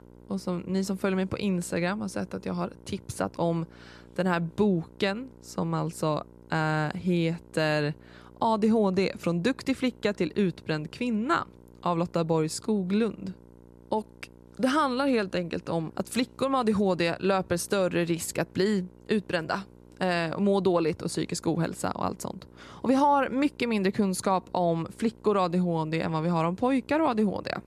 och som ni som följer mig på Instagram har sett att jag har tipsat om den här boken som alltså äh, heter ADHD från duktig flicka till utbränd kvinna av Lotta Borg Skoglund. Och det handlar helt enkelt om att flickor med ADHD löper större risk att bli utbrända och må dåligt och psykisk ohälsa. och Och allt sånt. Och vi har mycket mindre kunskap om flickor och adhd än vad vi har om pojkar. Och ADHD.